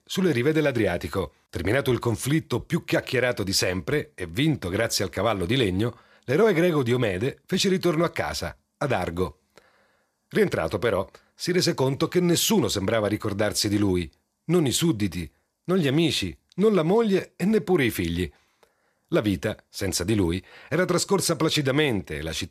sulle rive dell'Adriatico. Terminato il conflitto più chiacchierato di sempre e vinto grazie al cavallo di legno, l'eroe greco Diomede fece ritorno a casa, ad Argo. Rientrato, però, si rese conto che nessuno sembrava ricordarsi di lui: non i sudditi, non gli amici, non la moglie e neppure i figli. La vita, senza di lui, era trascorsa placidamente e la